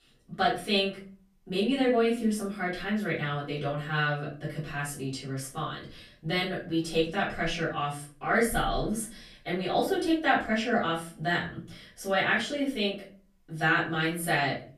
but think, Maybe they're going through some hard times right now and they don't have the capacity to respond. Then we take that pressure off ourselves and we also take that pressure off them. So I actually think that mindset